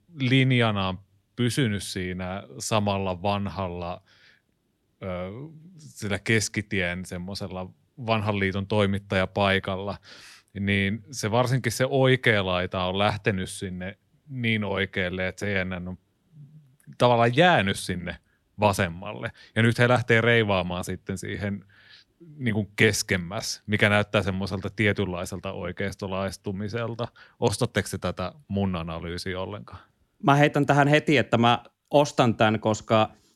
linjanaan pysynyt siinä samalla vanhalla sillä keskitien semmoisella vanhan liiton toimittajapaikalla, niin se varsinkin se oikea laita on lähtenyt sinne niin oikealle, että CNN on tavallaan jäänyt sinne vasemmalle. Ja nyt he lähtee reivaamaan sitten siihen niin kuin keskemmäs, mikä näyttää semmoiselta tietynlaiselta oikeistolaistumiselta. Ostatteko te tätä mun ollenkaan? Mä heitän tähän heti, että mä ostan tämän, koska